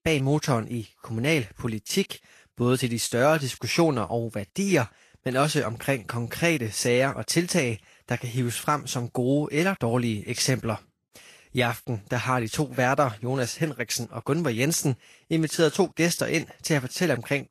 bag motoren i kommunal politik, både til de større diskussioner og værdier, men også omkring konkrete sager og tiltag, der kan hives frem som gode eller dårlige eksempler. I aften der har de to værter, Jonas Henriksen og Gunvor Jensen, inviteret to gæster ind til at fortælle omkring